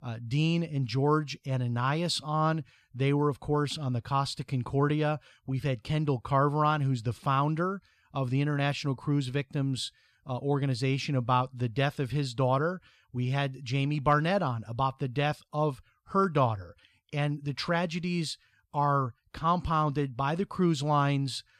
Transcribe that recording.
uh, dean and george and on they were of course on the costa concordia we've had kendall carveron who's the founder of the international cruise victims Organization about the death of his daughter. We had Jamie Barnett on about the death of her daughter. And the tragedies are compounded by the cruise lines